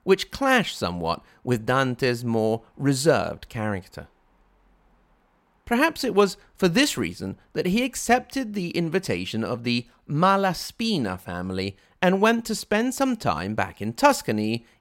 which clashed somewhat with Dante's more reserved character. Perhaps it was for this reason that he accepted the invitation of the Malaspina family and went to spend some time back in tuscany